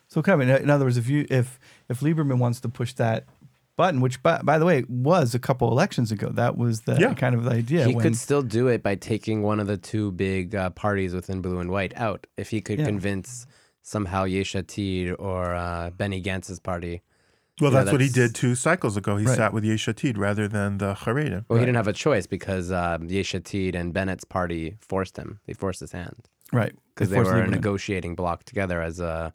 So, Kevin, okay, I mean, in other words, if, you, if, if Lieberman wants to push that Button, which by, by the way was a couple elections ago, that was the yeah. kind of idea. He when... could still do it by taking one of the two big uh, parties within blue and white out. If he could yeah. convince somehow Yeshatid or uh, Benny Gantz's party, well, that's, know, that's what he did two cycles ago. He right. sat with Yeshatid rather than the Haredim. Well, right. he didn't have a choice because um, Yeshatid and Bennett's party forced him. They forced his hand, right? Because they, they were a negotiating hand. block together as a,